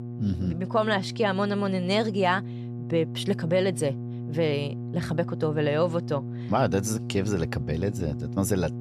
Mm-hmm. במקום להשקיע המון המון אנרגיה, פשוט לקבל את זה. ולחבק אותו ולאהוב אותו. מה, את יודעת איזה כיף זה לקבל את זה? את יודעת מה זה